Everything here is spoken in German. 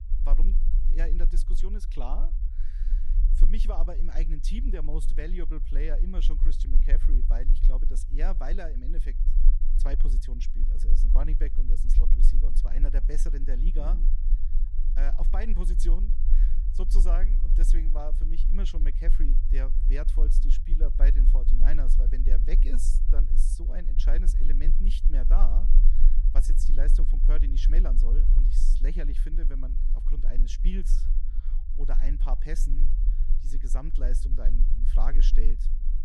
warum er in der Diskussion ist, klar. Für mich war aber im eigenen Team der most valuable Player immer schon Christian McCaffrey, weil ich glaube, dass er, weil er im Endeffekt zwei Positionen spielt, also er ist ein Running Back und er ist ein Slot Receiver, und zwar einer der Besseren der Liga, mhm. äh, auf beiden Positionen sozusagen. Und deswegen war für mich immer schon McCaffrey der wertvollste Spieler bei den 49ers, weil wenn der weg ist, dann ist so ein entscheidendes Element nicht mehr da, was jetzt die Leistung von Purdy nicht schmälern soll. Und ich es lächerlich finde, wenn man aufgrund eines Spiels oder ein paar Pässen, diese Gesamtleistung da in, in Frage stellt.